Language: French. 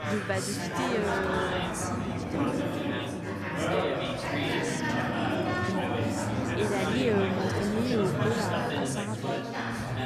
De, bah, de quitter euh, Annecy de quitter un peu tout le foyer familial voilà parce que bon Annecy c'est pas très loin de, de Chambéry ouais. et d'aller euh, m'entraîner au pôle à, à Saint-Raphaël